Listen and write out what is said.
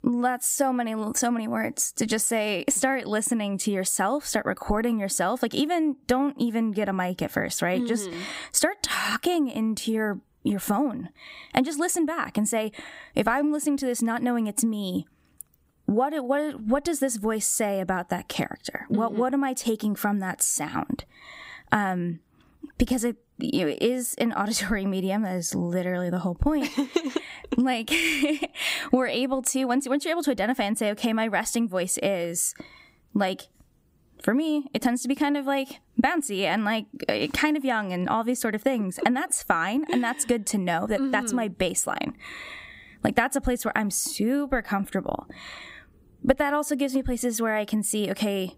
that's so many so many words to just say. Start listening to yourself. Start recording yourself. Like even don't even get a mic at first, right? Mm-hmm. Just start talking into your your phone, and just listen back and say, if I'm listening to this not knowing it's me, what it, what it, what does this voice say about that character? What mm-hmm. what am I taking from that sound? Um, because it you know, it is an auditory medium. That is literally the whole point. like we're able to once once you're able to identify and say okay my resting voice is like for me it tends to be kind of like bouncy and like kind of young and all these sort of things and that's fine and that's good to know that mm-hmm. that's my baseline like that's a place where i'm super comfortable but that also gives me places where i can see okay